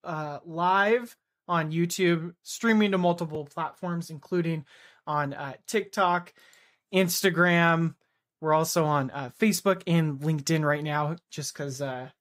uh, live on YouTube, streaming to multiple platforms, including on uh, TikTok, Instagram. We're also on uh, Facebook and LinkedIn right now, just because uh,